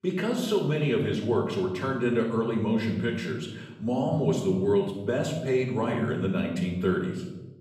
because so many of his works were turned into early motion pictures, mom was the world's best paid writer in the 1930s.